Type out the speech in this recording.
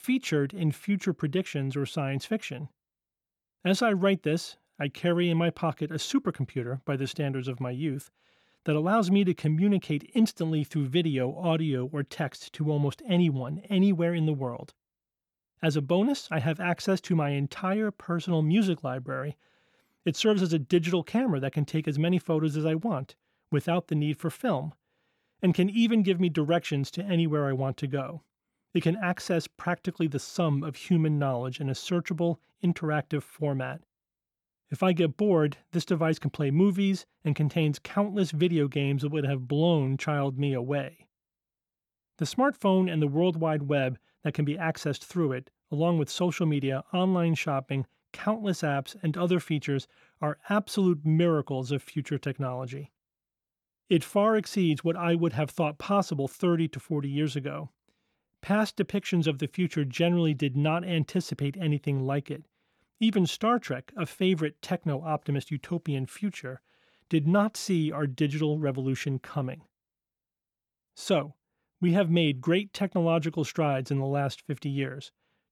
featured in future predictions or science fiction? As I write this, I carry in my pocket a supercomputer, by the standards of my youth, that allows me to communicate instantly through video, audio, or text to almost anyone, anywhere in the world. As a bonus, I have access to my entire personal music library. It serves as a digital camera that can take as many photos as I want, without the need for film, and can even give me directions to anywhere I want to go. It can access practically the sum of human knowledge in a searchable, interactive format. If I get bored, this device can play movies and contains countless video games that would have blown Child Me away. The smartphone and the World Wide Web that can be accessed through it, along with social media, online shopping, Countless apps and other features are absolute miracles of future technology. It far exceeds what I would have thought possible 30 to 40 years ago. Past depictions of the future generally did not anticipate anything like it. Even Star Trek, a favorite techno optimist utopian future, did not see our digital revolution coming. So, we have made great technological strides in the last 50 years,